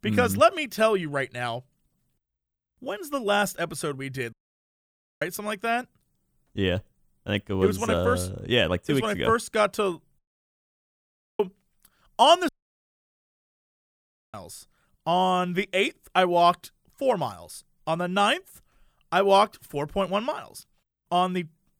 because mm-hmm. let me tell you right now, When's the last episode we did? right? Something like that? Yeah. I think it was, it was when I first uh, yeah, like two. It was weeks when I ago. first got to on the miles. On the eighth, I walked four miles. On the ninth, I walked four point one miles. On the